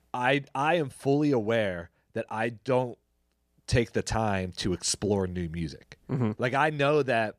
I, I am fully aware that I don't take the time to explore new music. Mm-hmm. Like, I know that